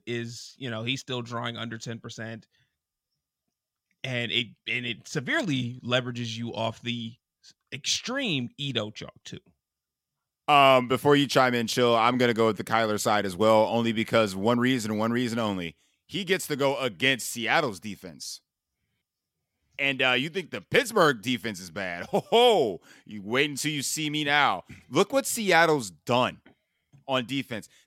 is, you know he's still drawing under ten percent and it and it severely leverages you off the extreme edo chalk too um before you chime in chill i'm going to go with the Kyler side as well only because one reason one reason only he gets to go against seattle's defense and uh you think the pittsburgh defense is bad ho ho you wait until you see me now look what seattle's done on defense